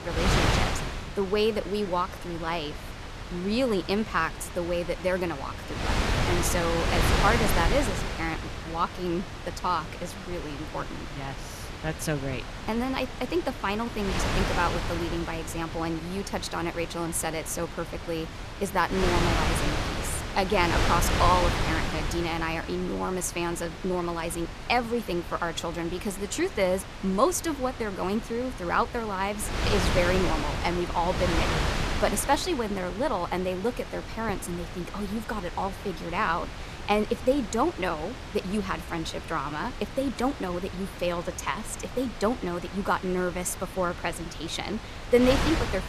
relationships the way that we walk through life really impacts the way that they're going to walk through life yes. and so as hard as that is as a parent walking the talk is really important. Yes. That's so great. And then I, I think the final thing to think about with the leading by example, and you touched on it, Rachel, and said it so perfectly, is that normalizing piece. Again, across all of parenthood, Dina and I are enormous fans of normalizing everything for our children because the truth is, most of what they're going through throughout their lives is very normal. And we've all been there. Mm. But especially when they're little and they look at their parents and they think, oh, you've got it all figured out. And if they don't know that you had friendship. Drama, if they don't know that you failed a test, if they don't know that you got nervous before a presentation, then they think what they're